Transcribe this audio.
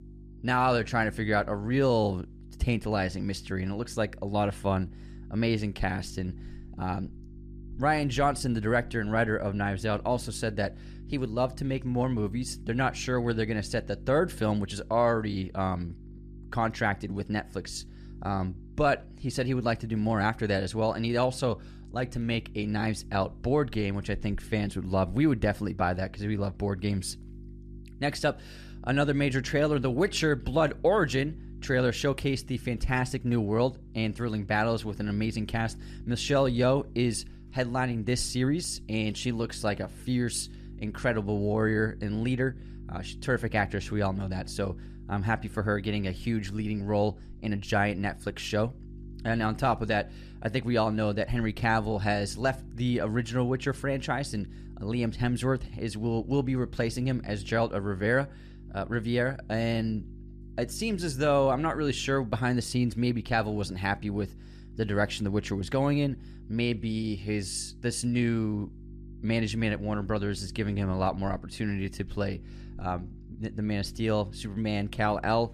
now they're trying to figure out a real tantalizing mystery. And it looks like a lot of fun, amazing cast. And um, Ryan Johnson, the director and writer of Knives Out, also said that he would love to make more movies. They're not sure where they're going to set the third film, which is already um, contracted with Netflix. Um, but he said he would like to do more after that as well. And he'd also like to make a Knives Out board game, which I think fans would love. We would definitely buy that because we love board games. Next up, another major trailer, The Witcher Blood Origin trailer showcased the fantastic new world and thrilling battles with an amazing cast. Michelle Yeoh is headlining this series, and she looks like a fierce, incredible warrior and leader. Uh, she's a terrific actress. We all know that. So I'm happy for her getting a huge leading role in a giant Netflix show. And on top of that, I think we all know that Henry Cavill has left the original Witcher franchise, and Liam Hemsworth is will, will be replacing him as Gerald of uh, Riviera. and it seems as though I'm not really sure behind the scenes. Maybe Cavill wasn't happy with the direction the Witcher was going in. Maybe his this new management at Warner Brothers is giving him a lot more opportunity to play um, the Man of Steel, Superman, Cal L,